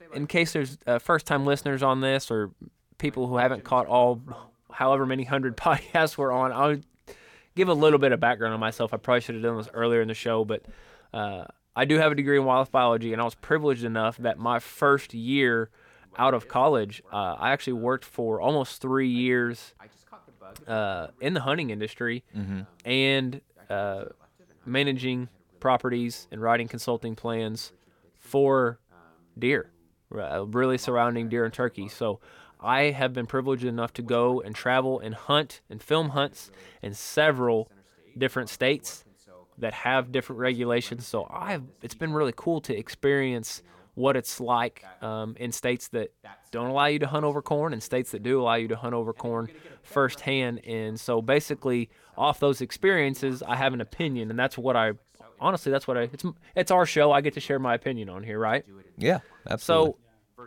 in case there's uh, first time listeners on this, or people who haven't caught all. However, many hundred podcasts we're on. I'll give a little bit of background on myself. I probably should have done this earlier in the show, but uh, I do have a degree in wildlife biology, and I was privileged enough that my first year out of college, uh, I actually worked for almost three years uh, in the hunting industry mm-hmm. and uh, managing properties and writing consulting plans for deer, uh, really surrounding deer and turkey. So. I have been privileged enough to go and travel and hunt and film hunts in several different states that have different regulations. So I, it's been really cool to experience what it's like um, in states that don't allow you to hunt over corn and states that do allow you to hunt over corn firsthand. And so basically, off those experiences, I have an opinion, and that's what I honestly. That's what I. It's it's our show. I get to share my opinion on here, right? Yeah, absolutely. So